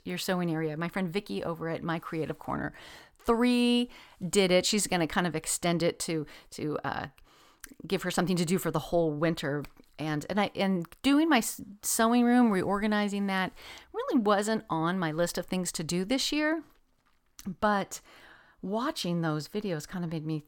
your sewing area my friend Vicki over at my creative corner three did it she's gonna kind of extend it to to uh, give her something to do for the whole winter and and I and doing my sewing room reorganizing that really wasn't on my list of things to do this year but watching those videos kind of made me